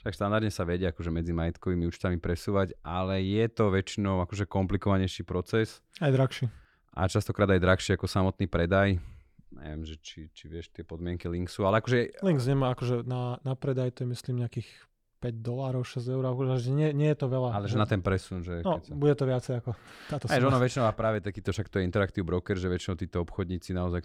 tak štandardne sa vedia akože medzi majetkovými účtami presúvať, ale je to väčšinou akože komplikovanejší proces. Aj drahší. A častokrát aj drahší ako samotný predaj. Neviem, že či, či vieš tie podmienky Linksu, ale akože... Links nemá akože na, na predaj, to je myslím nejakých 5 dolárov, 6 eur, akože nie, nie je to veľa. Ale že na ten presun, že... No, sa... bude to viacej ako táto Aj, že väčšia, a práve takýto, však to je interaktív broker, že väčšinou títo obchodníci naozaj,